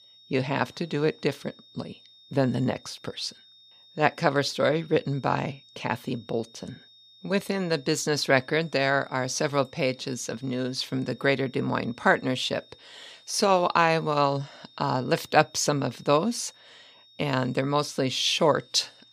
you have to do it differently than the next person. that cover story written by kathy bolton. within the business record there are several pages of news from the greater des moines partnership so i will uh, lift up some of those and they're mostly short